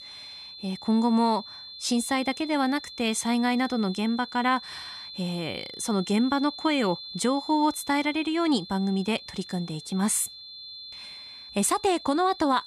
。えー、今後も、震災だけではなくて、災害などの現場から、えー、その現場の声を、情報を伝えられるように番組で取り組んでいきます。さて、この後は